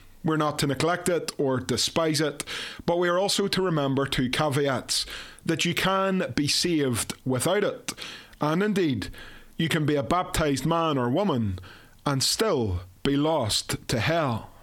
We are not to neglect it or despise it, but we are also to remember two caveats that you can be saved without it, and indeed, you can be a baptised man or woman and still be lost to hell.